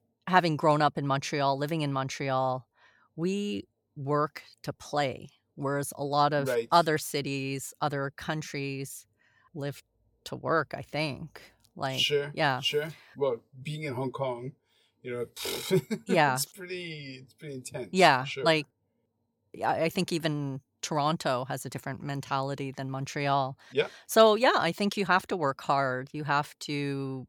having grown up in Montreal, living in Montreal. We work to play, whereas a lot of right. other cities, other countries live to work, I think like sure, yeah sure well being in hong kong you know pff, yeah it's pretty it's pretty intense yeah sure. like i think even toronto has a different mentality than montreal yeah so yeah i think you have to work hard you have to